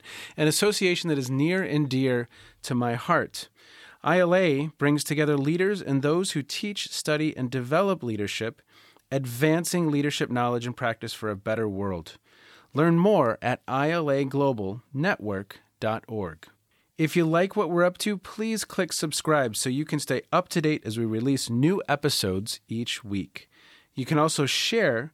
an association that is near and dear to my heart ila brings together leaders and those who teach study and develop leadership advancing leadership knowledge and practice for a better world learn more at ILA ilaglobalnetwork.org if you like what we're up to, please click subscribe so you can stay up to date as we release new episodes each week. You can also share